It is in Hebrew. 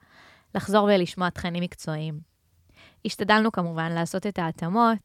לחזור ולשמוע תכנים מקצועיים. השתדלנו כמובן לעשות את